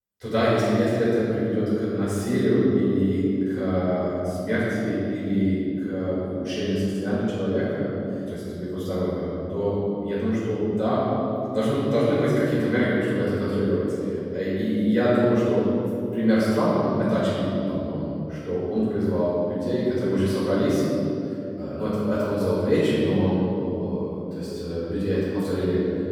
Тогда, если если это приведет к насилию или к смерти или к ухудшению состояния человека, то есть его здоровья, то я думаю, что да, Должен, должны быть какие-то меры, чтобы это контролировать. И я думаю, что пример с Трампом, это очевидно, по-моему, что он призвал людей, которые уже собрались, но это, это он взял в речи, но он... То есть люди это повторили